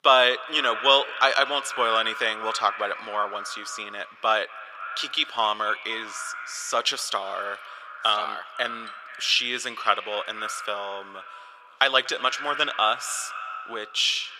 but, you know, well, I, I won't spoil anything. We'll talk about it more once you've seen it. But Kiki Palmer is such a star, um, star. And she is incredible in this film. I liked it much more than us, which.